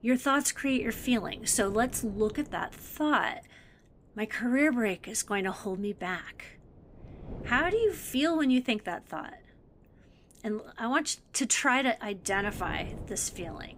Your thoughts create your feelings. So let's look at that thought. My career break is going to hold me back. How do you feel when you think that thought? And I want you to try to identify this feeling.